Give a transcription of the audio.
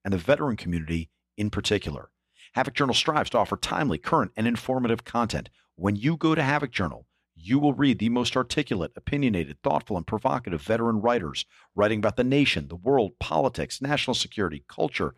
and the veteran community in particular. Havoc Journal strives to offer timely, current, and informative content. When you go to Havoc Journal, you will read the most articulate, opinionated, thoughtful, and provocative veteran writers writing about the nation, the world, politics, national security, culture,